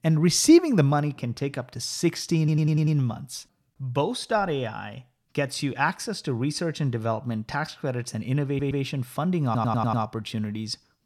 and receiving the money can take up to 16 months. boost.ai Gets you access to research and development, tax credits, and innovation funding opportunities